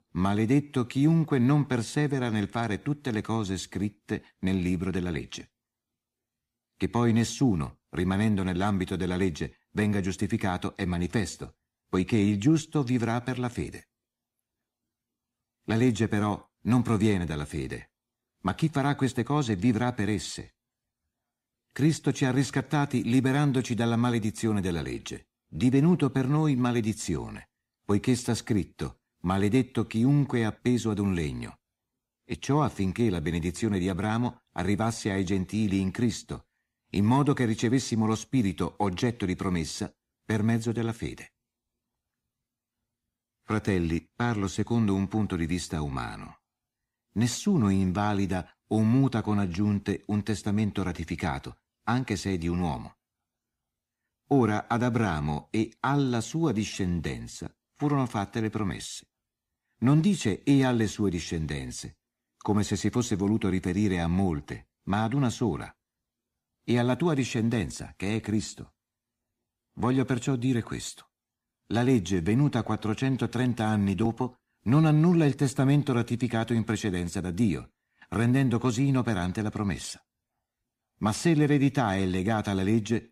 maledetto chiunque non persevera nel fare tutte le cose scritte nel libro della legge. Che poi nessuno, rimanendo nell'ambito della legge, venga giustificato è manifesto poiché il giusto vivrà per la fede. La legge però non proviene dalla fede, ma chi farà queste cose vivrà per esse. Cristo ci ha riscattati liberandoci dalla maledizione della legge, divenuto per noi maledizione, poiché sta scritto, maledetto chiunque è appeso ad un legno, e ciò affinché la benedizione di Abramo arrivasse ai gentili in Cristo, in modo che ricevessimo lo Spirito, oggetto di promessa, per mezzo della fede. Fratelli, parlo secondo un punto di vista umano. Nessuno invalida o muta con aggiunte un testamento ratificato, anche se è di un uomo. Ora ad Abramo e alla sua discendenza furono fatte le promesse. Non dice e alle sue discendenze, come se si fosse voluto riferire a molte, ma ad una sola. E alla tua discendenza, che è Cristo. Voglio perciò dire questo. La legge, venuta 430 anni dopo, non annulla il testamento ratificato in precedenza da Dio, rendendo così inoperante la promessa. Ma se l'eredità è legata alla legge,